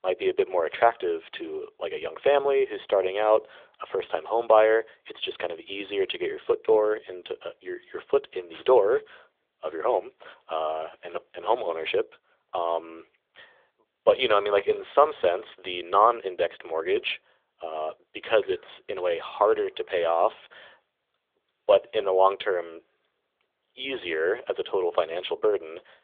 might be a bit more attractive to like a young family who's starting out, a first-time home buyer. It's just kind of easier to get your foot door into uh, your your foot in the door of your home uh, and and home ownership. Um, but you know, I mean, like in some sense, the non-indexed mortgage, uh, because it's in a way harder to pay off, but in the long term, easier as a total financial burden